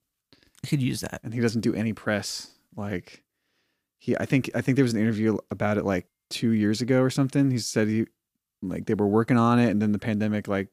I could use that and he doesn't do any press like he i think i think there was an interview about it like two years ago or something he said he like they were working on it and then the pandemic like